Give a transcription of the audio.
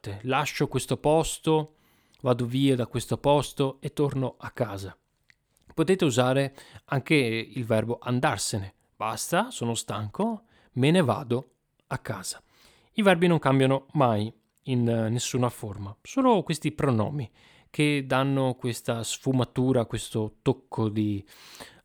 Lascio questo posto. Vado via da questo posto e torno a casa. Potete usare anche il verbo andarsene. Basta, sono stanco, me ne vado a casa. I verbi non cambiano mai in nessuna forma, sono questi pronomi che danno questa sfumatura, questo tocco di